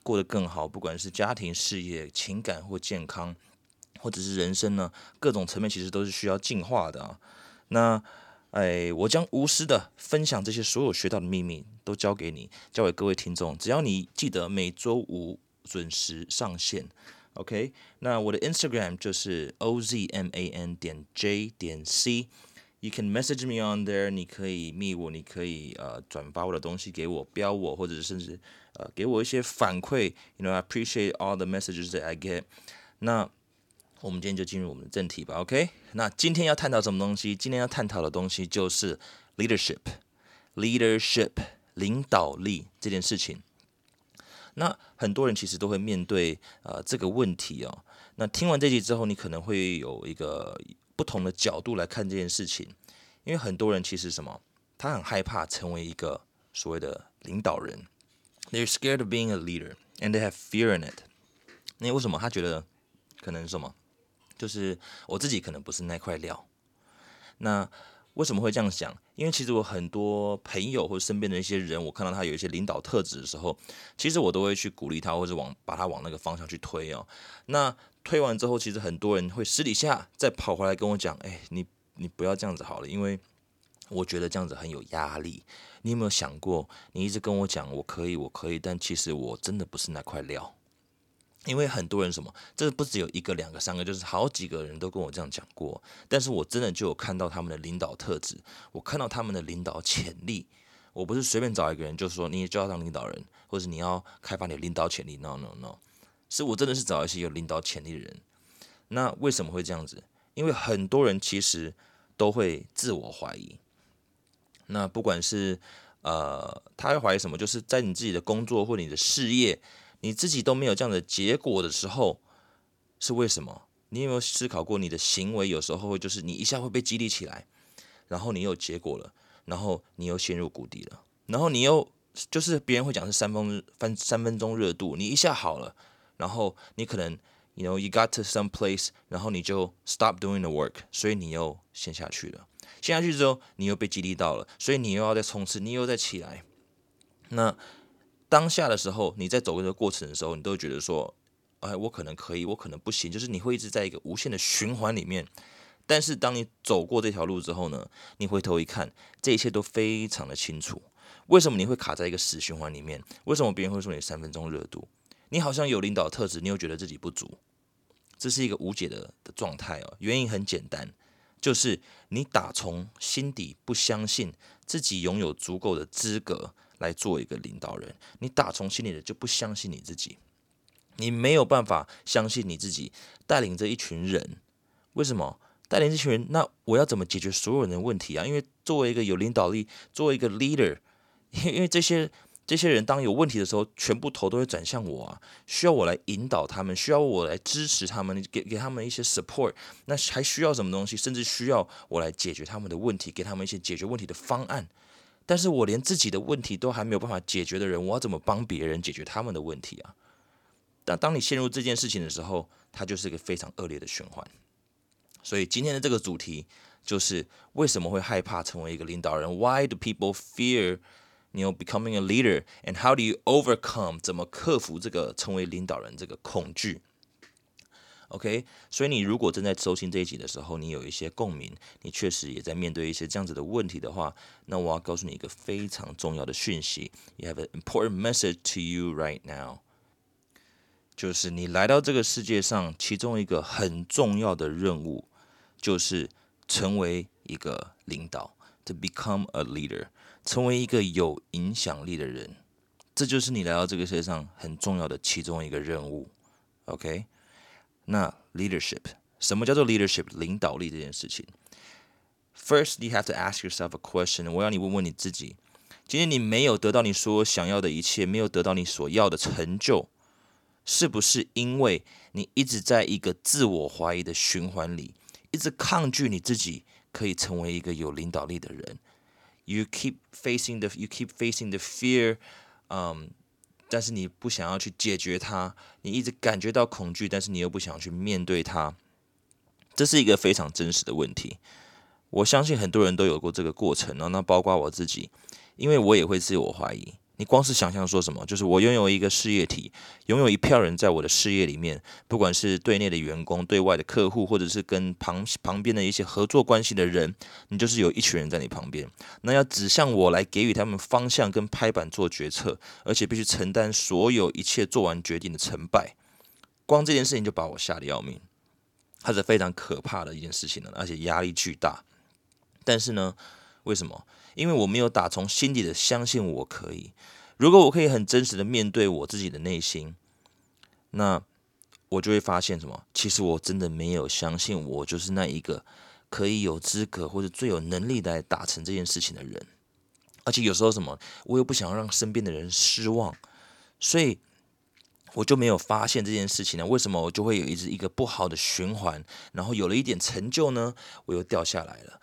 过得更好，不管是家庭、事业、情感或健康，或者是人生呢，各种层面其实都是需要进化的啊。那，诶、哎，我将无私的分享这些所有学到的秘密，都教给你，教给各位听众。只要你记得每周五。准时上线，OK。那我的 Instagram 就是 O Z M A N 点 J 点 C。You can message me on there。你可以密我，你可以呃转、uh, 发我的东西给我，标我，或者甚至呃、uh, 给我一些反馈。You know, I appreciate all the messages that I get。那我们今天就进入我们的正题吧，OK。那今天要探讨什么东西？今天要探讨的东西就是 leadership，leadership 领导力这件事情。那很多人其实都会面对呃这个问题哦。那听完这集之后，你可能会有一个不同的角度来看这件事情。因为很多人其实什么，他很害怕成为一个所谓的领导人，they're scared of being a leader and they have fear in it。那为什么他觉得可能什么？就是我自己可能不是那块料。那。为什么会这样想？因为其实我很多朋友或者身边的一些人，我看到他有一些领导特质的时候，其实我都会去鼓励他，或者往把他往那个方向去推哦。那推完之后，其实很多人会私底下再跑回来跟我讲：“哎，你你不要这样子好了，因为我觉得这样子很有压力。”你有没有想过，你一直跟我讲“我可以，我可以”，但其实我真的不是那块料。因为很多人什么，这不只有一个、两个、三个，就是好几个人都跟我这样讲过。但是我真的就有看到他们的领导特质，我看到他们的领导潜力。我不是随便找一个人，就说你就要当领导人，或者是你要开发你的领导潜力 no, no no，是我真的是找一些有领导潜力的人。那为什么会这样子？因为很多人其实都会自我怀疑。那不管是呃，他会怀疑什么，就是在你自己的工作或你的事业。你自己都没有这样的结果的时候，是为什么？你有没有思考过？你的行为有时候会就是你一下会被激励起来，然后你有结果了，然后你又陷入谷底了，然后你又就是别人会讲是三分钟翻三分钟热度，你一下好了，然后你可能，you know you got to some place，然后你就 stop doing the work，所以你又陷下去了。陷下去之后，你又被激励到了，所以你又要再冲刺，你又再起来，那。当下的时候，你在走过这个过程的时候，你都会觉得说，哎，我可能可以，我可能不行，就是你会一直在一个无限的循环里面。但是当你走过这条路之后呢，你回头一看，这一切都非常的清楚。为什么你会卡在一个死循环里面？为什么别人会说你三分钟热度？你好像有领导特质，你又觉得自己不足，这是一个无解的的状态哦。原因很简单，就是你打从心底不相信自己拥有足够的资格。来做一个领导人，你打从心里的就不相信你自己，你没有办法相信你自己，带领这一群人，为什么？带领这群人，那我要怎么解决所有人的问题啊？因为作为一个有领导力，作为一个 leader，因因为这些这些人当有问题的时候，全部头都会转向我啊，需要我来引导他们，需要我来支持他们，给给他们一些 support，那还需要什么东西？甚至需要我来解决他们的问题，给他们一些解决问题的方案。但是我连自己的问题都还没有办法解决的人，我要怎么帮别人解决他们的问题啊？但当你陷入这件事情的时候，它就是一个非常恶劣的循环。所以今天的这个主题就是为什么会害怕成为一个领导人？Why do people fear you becoming a leader？And how do you overcome？怎么克服这个成为领导人这个恐惧？OK，所以你如果正在收听这一集的时候，你有一些共鸣，你确实也在面对一些这样子的问题的话，那我要告诉你一个非常重要的讯息：You have an important message to you right now，就是你来到这个世界上，其中一个很重要的任务就是成为一个领导，to become a leader，成为一个有影响力的人，这就是你来到这个世界上很重要的其中一个任务。OK。now, leadership, what is leadership? First, you have to ask yourself a question. where you you keep facing the you want, you 但是你不想要去解决它，你一直感觉到恐惧，但是你又不想去面对它，这是一个非常真实的问题。我相信很多人都有过这个过程哦，然后那包括我自己，因为我也会自我怀疑。你光是想象说什么，就是我拥有一个事业体，拥有一票人在我的事业里面，不管是对内的员工、对外的客户，或者是跟旁旁边的一些合作关系的人，你就是有一群人在你旁边，那要指向我来给予他们方向跟拍板做决策，而且必须承担所有一切做完决定的成败，光这件事情就把我吓得要命，它是非常可怕的一件事情呢，而且压力巨大。但是呢，为什么？因为我没有打从心底的相信我可以，如果我可以很真实的面对我自己的内心，那我就会发现什么？其实我真的没有相信我就是那一个可以有资格或者最有能力来达成这件事情的人，而且有时候什么，我又不想让身边的人失望，所以。我就没有发现这件事情呢？为什么我就会有一只一个不好的循环？然后有了一点成就呢，我又掉下来